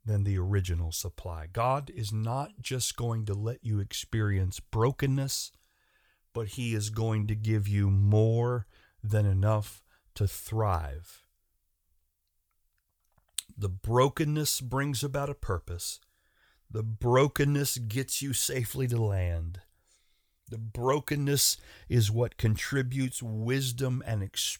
than the original supply god is not just going to let you experience brokenness but he is going to give you more than enough to thrive the brokenness brings about a purpose the brokenness gets you safely to land the brokenness is what contributes wisdom and